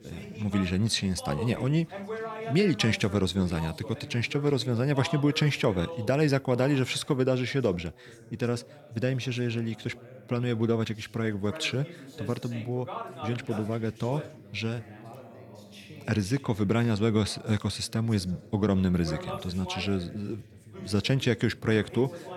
mówili, że nic się nie stanie. Nie, oni Mieli częściowe rozwiązania, tylko te częściowe rozwiązania właśnie były częściowe i dalej zakładali, że wszystko wydarzy się dobrze. I teraz wydaje mi się, że jeżeli ktoś planuje budować jakiś projekt w Web3, to warto by było wziąć pod uwagę to, że ryzyko wybrania złego ekosystemu jest ogromnym ryzykiem. To znaczy, że zaczęcie jakiegoś projektu